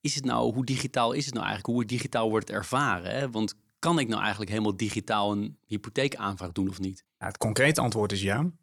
is het nou, hoe digitaal is het nou eigenlijk, hoe digitaal wordt ervaren? Hè? Want kan ik nou eigenlijk helemaal digitaal een hypotheekaanvraag doen of niet? Ja, het concrete antwoord is ja.